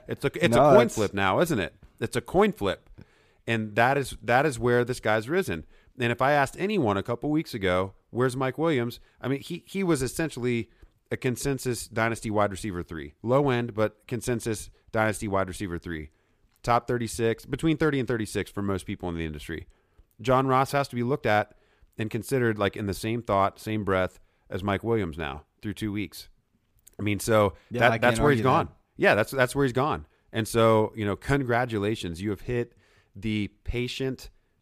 It's a it's Nuts. a coin flip now, isn't it? It's a coin flip, and that is that is where this guy's risen. And if I asked anyone a couple weeks ago, "Where's Mike Williams?" I mean, he he was essentially a consensus dynasty wide receiver three, low end, but consensus dynasty wide receiver three, top thirty six, between thirty and thirty six for most people in the industry. John Ross has to be looked at. And considered like in the same thought, same breath as Mike Williams. Now through two weeks, I mean, so yeah, that, I that's where he's gone. That. Yeah, that's that's where he's gone. And so, you know, congratulations, you have hit the patient,